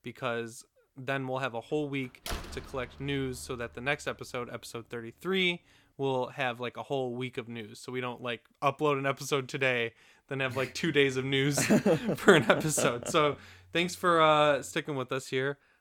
because then we'll have a whole week to collect news so that the next episode episode 33 will have like a whole week of news so we don't like upload an episode today then have like 2 days of news for an episode. So thanks for uh sticking with us here.